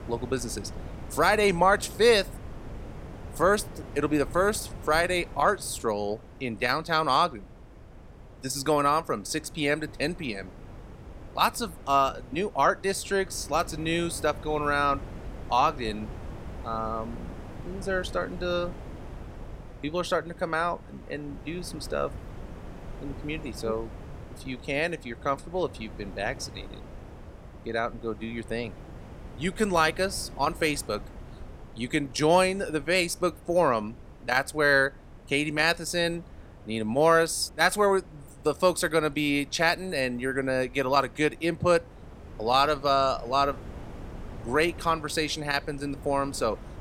local businesses friday march 5th 1st it'll be the first friday art stroll in downtown ogden this is going on from 6 p.m to 10 p.m Lots of uh, new art districts, lots of new stuff going around Ogden. Um, things are starting to, people are starting to come out and, and do some stuff in the community. So if you can, if you're comfortable, if you've been vaccinated, get out and go do your thing. You can like us on Facebook. You can join the Facebook forum. That's where Katie Matheson. Nina Morris. That's where the folks are going to be chatting, and you're going to get a lot of good input. A lot of uh, a lot of great conversation happens in the forum, so